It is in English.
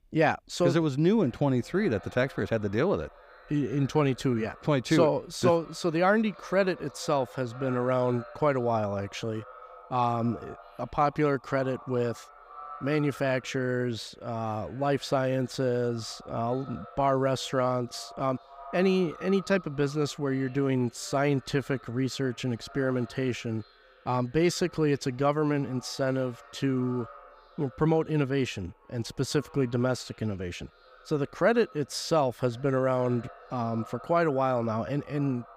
Yeah, so because it was new in 23 that the taxpayers had to deal with it in 22. Yeah, 22. So, the, so, so the R and D credit itself has been around quite a while, actually. Um, a popular credit with manufacturers, uh, life sciences, uh, bar restaurants. Um, any, any type of business where you're doing scientific research and experimentation, um, basically it's a government incentive to promote innovation and specifically domestic innovation. So the credit itself has been around um, for quite a while now, and, and